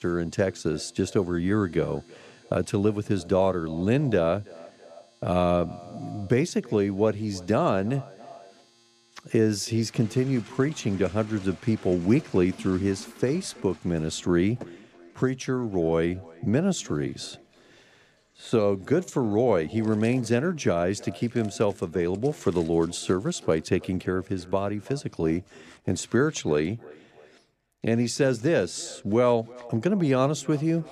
in Texas just over a year ago uh, to live with his daughter, Linda, uh, basically what he's done, is he's continued preaching to hundreds of people weekly through his Facebook ministry, Preacher Roy Ministries. So good for Roy. He remains energized to keep himself available for the Lord's service by taking care of his body physically and spiritually. And he says this Well, I'm going to be honest with you.